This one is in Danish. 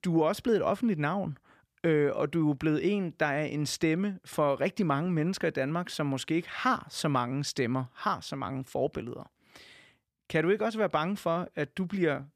du er også blevet et offentligt navn, øh, og du er blevet en der er en stemme for rigtig mange mennesker i Danmark, som måske ikke har så mange stemmer, har så mange forbilleder kan du ikke også være bange for, at du bliver